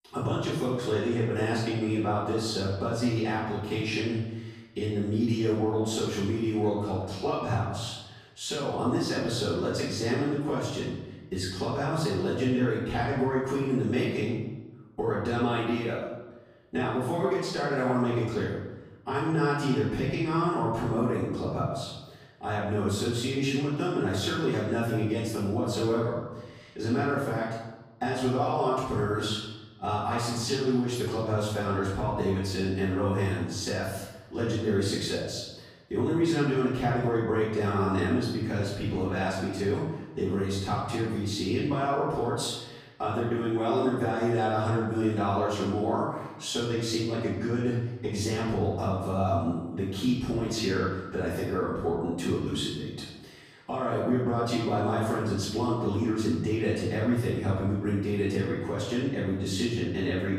a bunch of folks lately have been asking me about this uh, buzzy application in the media world, social media world called Clubhouse. So, on this episode, let's examine the question Is Clubhouse a legendary category queen in the making or a dumb idea? Now, before we get started, I want to make it clear I'm not either picking on or promoting Clubhouse. I have no association with them, and I certainly have nothing against them whatsoever. As a matter of fact, as with all entrepreneurs, uh, I sincerely wish the Clubhouse founders, Paul Davidson and Rohan Seth, legendary success. The only reason I'm doing a category breakdown on them is because people have asked me to. They've raised top tier VC, and by all reports, uh, they're doing well and they're valued at $100 million or more. So they seem like a good example of um, the key points here that I think are important to elucidate. All right, we are brought to you by my friends at Splunk, the leaders in data to everything, helping you bring data to every question, every decision, and every